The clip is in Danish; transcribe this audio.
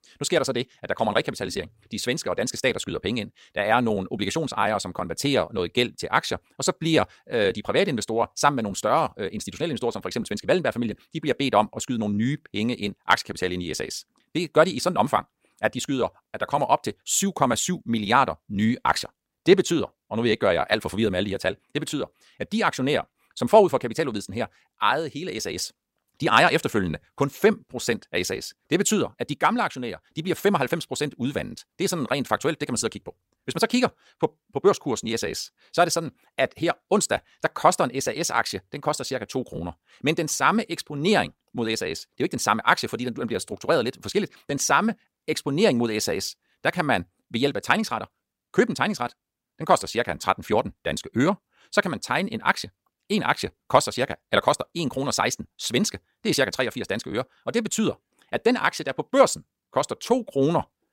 Nu sker der så det, at der kommer en rekapitalisering. De svenske og danske stater skyder penge ind. Der er nogle obligationsejere, som konverterer noget gæld til aktier. Og så bliver øh, de private investorer sammen med nogle større øh, institutionelle investorer, som for eksempel svenske wallenberg familien de bliver bedt om at skyde nogle nye penge ind, aktiekapital ind i SAS. Det gør de i sådan en omfang at de skyder, at der kommer op til 7,7 milliarder nye aktier. Det betyder, og nu vil jeg ikke gøre jer alt for forvirret med alle de her tal, det betyder, at de aktionærer, som forud for kapitaludvidelsen her, ejede hele SAS. De ejer efterfølgende kun 5% af SAS. Det betyder, at de gamle aktionærer, de bliver 95% udvandet. Det er sådan rent faktuelt, det kan man sidde og kigge på. Hvis man så kigger på på børskursen i SAS, så er det sådan, at her onsdag, der koster en SAS-aktie, den koster cirka 2 kroner. Men den samme eksponering mod SAS, det er jo ikke den samme aktie, fordi den, bliver struktureret lidt forskelligt. Den samme eksponering mod SAS, der kan man ved hjælp af tegningsretter købe en tegningsret. Den koster ca. 13-14 danske øre. Så kan man tegne en aktie. En aktie, koster cirka, eller koster 1 kroner 16 svenske. Det er cirka 83 danske øre. Og det betyder, at den aktie, der på børsen koster 2 kroner,